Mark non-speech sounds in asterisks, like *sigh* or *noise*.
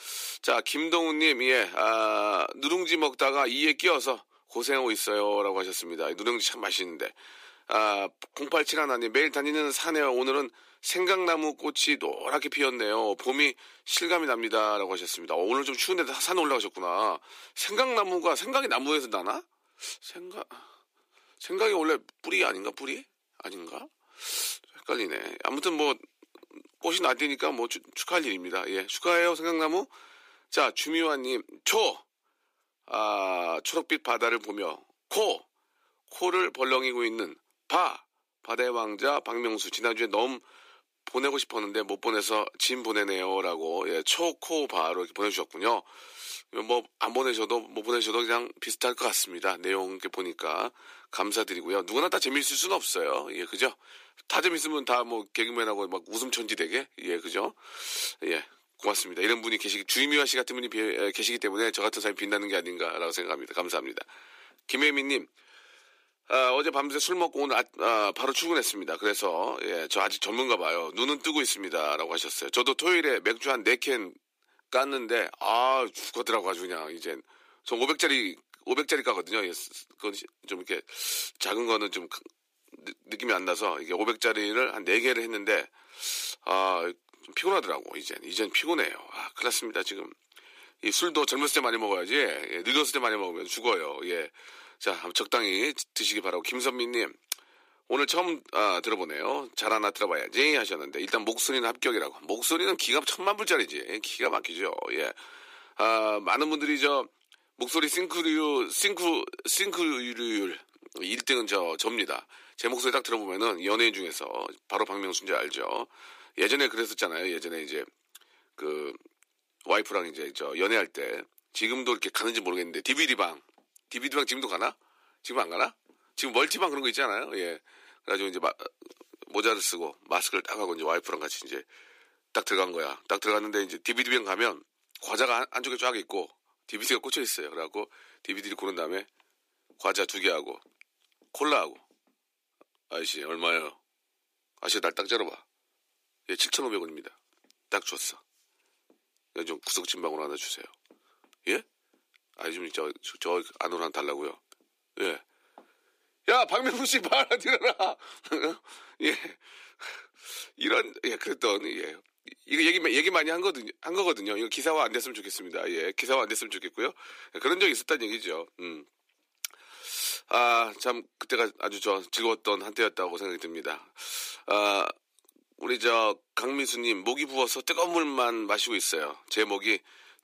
자, 김동훈님. 이에 예, 아, 누룽지 먹다가 이에 끼어서 고생하고 있어요. 라고 하셨습니다. 누룽지 참 맛있는데. 아, 0871님. 매일 다니는 사내와 오늘은... 생강나무 꽃이 노랗게 피었네요. 봄이 실감이 납니다. 라고 하셨습니다. 오, 오늘 좀 추운데도 산 올라가셨구나. 생강나무가생강이 나무에서 나나? 생강 생각, 생각이 원래 뿌리 아닌가? 뿌리? 아닌가? 헷갈리네. 아무튼 뭐, 꽃이 나대니까 뭐 주, 축하할 일입니다. 예. 축하해요, 생강나무 자, 주미화님. 초! 아, 초록빛 바다를 보며. 코! 코를 벌렁이고 있는. 바! 바다의왕자 박명수. 지난주에 너무 보내고 싶었는데 못 보내서 짐 보내네요라고 예, 초코바로 이렇게 보내주셨군요. 뭐안 보내셔도 뭐 보내셔도 그냥 비슷할 것 같습니다. 내용 보니까 감사드리고요. 누구나 다재미있을 수는 없어요. 예, 그죠? 다재있으면다뭐 개그맨하고 막 웃음 천지 되게 예, 그죠? 예, 고맙습니다. 이런 분이 계시기 주임이화 씨 같은 분이 계시기 때문에 저 같은 사람이 빛나는 게 아닌가라고 생각합니다. 감사합니다. 김혜민님. 아, 어제 밤새 술 먹고 오늘 아, 아, 바로 출근했습니다. 그래서 예, 저 아직 젊은가 봐요. 눈은 뜨고 있습니다. 라고 하셨어요. 저도 토요일에 맥주 한네캔 깠는데 아 죽거드라고 아주 그냥 이젠 500짜리 500짜리 까거든요. 예, 그건 좀 이렇게 작은 거는 좀 그, 느낌이 안 나서 이 500짜리를 한네 개를 했는데 아좀 피곤하더라고. 이젠 피곤해요. 아그났습니다 지금 예, 술도 젊었을 때 많이 먹어야지 예, 늙었을 때 많이 먹으면 죽어요. 예. 자, 적당히 드시기 바라고. 김선미님 오늘 처음 아, 들어보네요. 잘 하나 들어봐야지. 하셨는데, 일단 목소리는 합격이라고. 목소리는 기가, 천만 불짜리지. 기가 막히죠. 예. 아, 많은 분들이 저, 목소리 싱크류, 싱크, 싱크류율, 1등은 저, 접니다. 제 목소리 딱 들어보면은, 연예인 중에서, 바로 박명순인 줄 알죠. 예전에 그랬었잖아요. 예전에 이제, 그, 와이프랑 이제, 저, 연애할 때. 지금도 이렇게 가는지 모르겠는데, DVD방. 디비디방 지금도 가나? 지금 안 가나? 지금 멀티방 그런 거 있지 않아요? 예. 그래가지고 이제 마 모자를 쓰고 마스크를 딱 하고 이제 와이프랑 같이 이제 딱 들어간 거야. 딱 들어갔는데 이제 디비디방 가면 과자가 안쪽에 쫙 있고 디비디가 꽂혀 있어요. 그래갖고 디비디를 고른 다음에 과자 두개 하고 콜라 하고 아저씨 얼마요? 예 아저씨 날딱자러봐 예, 7,500원입니다. 딱 줬어. 좀 구석진 방으로 하나 주세요. 예? 아이 지금 저저안로란 달라고요. 예. 야 박명수 씨말안들여라 *laughs* 예. 이런 예 그랬던 예 이거 얘기만 얘기 많이 한거든한 거거든요. 이거 기사화 안 됐으면 좋겠습니다. 예. 기사화 안 됐으면 좋겠고요. 그런 적이 있었단 얘기죠. 음. 아참 그때가 아주 저 즐거웠던 한 때였다고 생각이 듭니다. 아 우리 저 강민수님 목이 부어서 뜨거운 물만 마시고 있어요. 제 목이.